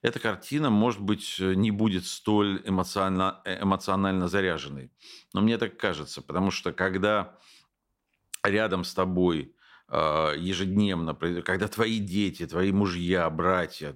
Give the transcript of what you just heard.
эта картина может быть не будет столь эмоционально заряженной. Но мне так кажется, потому что когда рядом с тобой ежедневно, когда твои дети, твои мужья, братья,